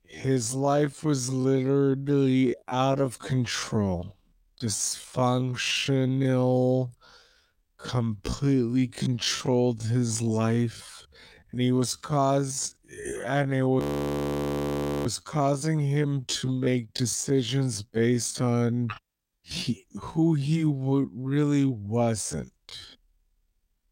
his life was literally out of control, dysfunctional, completely controlled his life. And, he was cause, and it was causing him to make decisions based on he, who he w- really wasn't,